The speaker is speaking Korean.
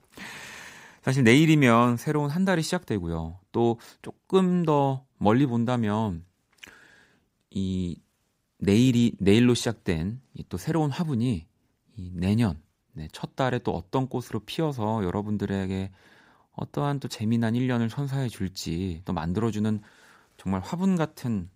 사실 내일이면 새로운 한 달이 시작되고요. 또 조금 더 멀리 본다면 이. 내일이, 내일로 시작된 이또 새로운 화분이 이 내년, 네, 첫 달에 또 어떤 꽃으로 피어서 여러분들에게 어떠한 또 재미난 1년을 선사해 줄지 또 만들어주는 정말 화분 같은